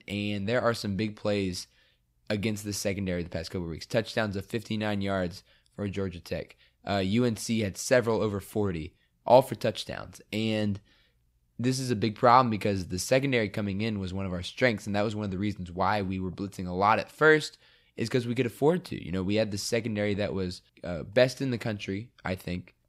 and there are some big plays against the secondary the past couple of weeks, touchdowns of 59 yards for georgia tech. Uh, unc had several over 40, all for touchdowns. and this is a big problem because the secondary coming in was one of our strengths and that was one of the reasons why we were blitzing a lot at first is because we could afford to. you know, we had the secondary that was uh, best in the country, i think.